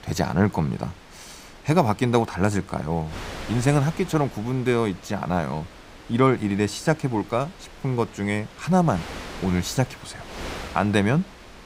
되지 않을 겁니다. 해가 바뀐다고 달라질까요? 인생은 학기처럼 구분되어 있지 않아요. 1월 1일에 시작해 볼까 싶은 것 중에 하나만 오늘 시작해 보세요. 안 되면